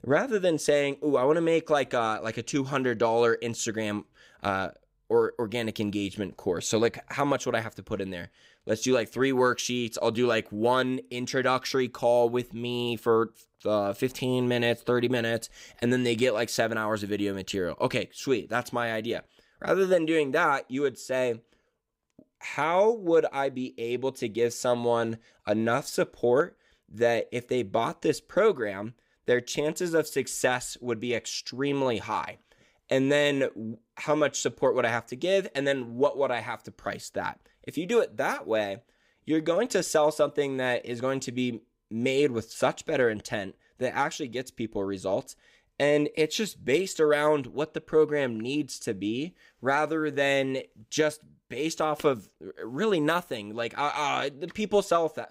rather than saying, "Ooh, I want to make like a, like a $200 Instagram uh, or organic engagement course," so like how much would I have to put in there? Let's do like three worksheets. I'll do like one introductory call with me for uh, 15 minutes, 30 minutes, and then they get like seven hours of video material. Okay, sweet, that's my idea. Rather than doing that, you would say. How would I be able to give someone enough support that if they bought this program, their chances of success would be extremely high? And then, how much support would I have to give? And then, what would I have to price that? If you do it that way, you're going to sell something that is going to be made with such better intent that actually gets people results. And it's just based around what the program needs to be rather than just. Based off of really nothing, like uh, uh, the people sell that